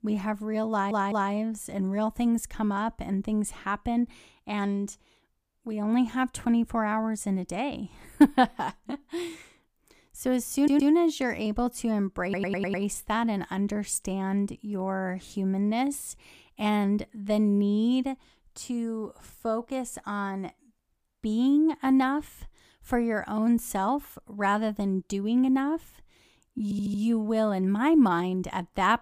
We have real lives and real things come up and things happen, and we only have 24 hours in a day. so, as soon as you're able to embrace that and understand your humanness and the need to focus on being enough for your own self rather than doing enough, you will, in my mind, at that